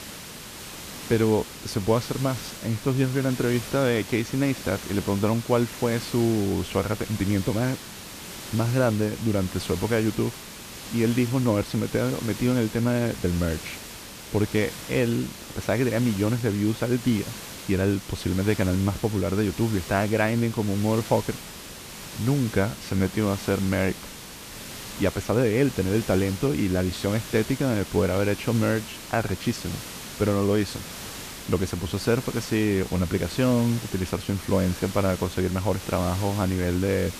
Pero se puede hacer más En estos días vi una entrevista de Casey Neistat Y le preguntaron cuál fue su, su arrepentimiento más, más grande Durante su época de YouTube Y él dijo no haberse metido, metido en el tema de, Del merch Porque él, a pesar de que tenía millones de views al día Y era el posiblemente el canal más popular De YouTube y estaba grinding como un motherfucker Nunca se metió A hacer merch Y a pesar de él tener el talento y la visión Estética de poder haber hecho merch richísimo pero no lo hizo lo que se puso a hacer fue que si sí, una aplicación, utilizar su influencia para conseguir mejores trabajos a nivel de